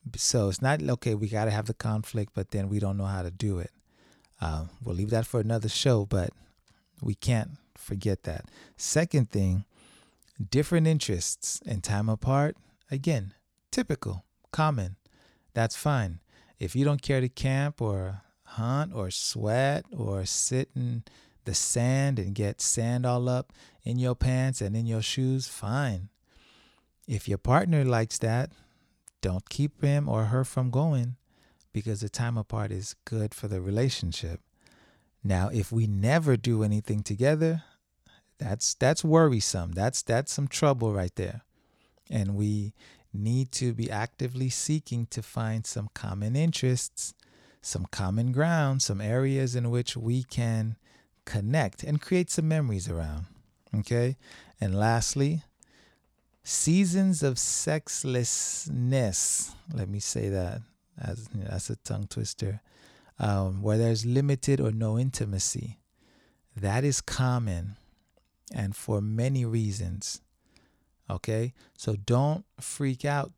So it's not okay. We got to have the conflict, but then we don't know how to do it. Uh, we'll leave that for another show, but we can't forget that. Second thing: different interests and in time apart. Again, typical, common. That's fine if you don't care to camp or. Hunt or sweat or sit in the sand and get sand all up in your pants and in your shoes, fine. If your partner likes that, don't keep him or her from going, because the time apart is good for the relationship. Now, if we never do anything together, that's that's worrisome. That's that's some trouble right there. And we need to be actively seeking to find some common interests some common ground, some areas in which we can connect and create some memories around. okay? And lastly, seasons of sexlessness, let me say that as that's, that's a tongue twister, um, where there's limited or no intimacy. That is common and for many reasons, okay? So don't freak out